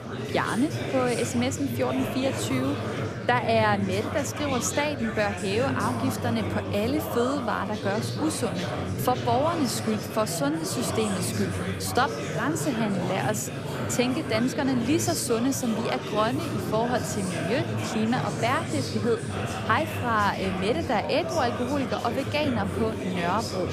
Bjarne på øh, sms'en 1424. Der er Mette, der skriver, staten bør hæve afgifterne på alle fødevarer der gør os usunde. For borgernes skyld, for sundhedssystemets skyld. Stop grænsehandel. Lad os tænke danskerne lige så sunde, som vi er grønne i forhold til miljø, klima og bæredygtighed. Hej fra Mette, der er ædroalkoholiker og veganer på Nørrebro.